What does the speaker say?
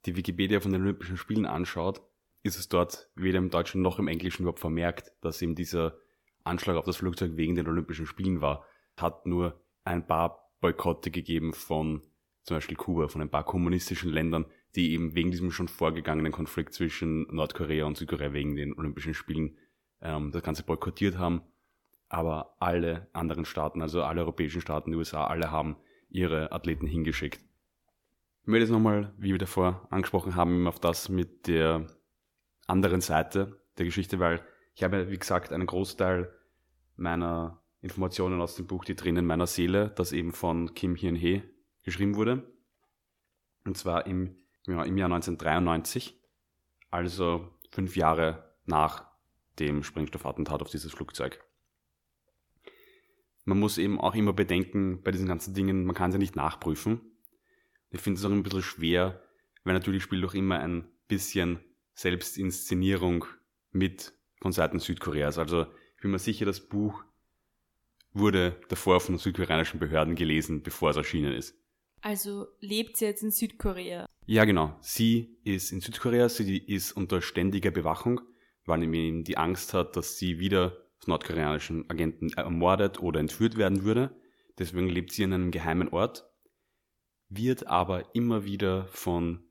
die Wikipedia von den Olympischen Spielen anschaut, ist es dort weder im Deutschen noch im Englischen überhaupt vermerkt, dass eben dieser Anschlag auf das Flugzeug wegen den Olympischen Spielen war, hat nur ein paar Boykotte gegeben von zum Beispiel Kuba, von ein paar kommunistischen Ländern. Die eben wegen diesem schon vorgegangenen Konflikt zwischen Nordkorea und Südkorea, wegen den Olympischen Spielen, ähm, das Ganze boykottiert haben. Aber alle anderen Staaten, also alle europäischen Staaten, die USA, alle haben ihre Athleten hingeschickt. Ich möchte jetzt nochmal, wie wir davor angesprochen haben, auf das mit der anderen Seite der Geschichte, weil ich habe, wie gesagt, einen Großteil meiner Informationen aus dem Buch, die drinnen meiner Seele, das eben von Kim Hyunhee he geschrieben wurde. Und zwar im ja, im Jahr 1993, also fünf Jahre nach dem Sprengstoffattentat auf dieses Flugzeug. Man muss eben auch immer bedenken, bei diesen ganzen Dingen, man kann sie nicht nachprüfen. Ich finde es auch ein bisschen schwer, weil natürlich spielt doch immer ein bisschen Selbstinszenierung mit von Seiten Südkoreas. Also, ich bin mir sicher, das Buch wurde davor von den südkoreanischen Behörden gelesen, bevor es erschienen ist. Also, lebt sie jetzt in Südkorea? Ja genau. Sie ist in Südkorea. Sie ist unter ständiger Bewachung, weil sie die Angst hat, dass sie wieder aus nordkoreanischen Agenten ermordet oder entführt werden würde. Deswegen lebt sie in einem geheimen Ort, wird aber immer wieder von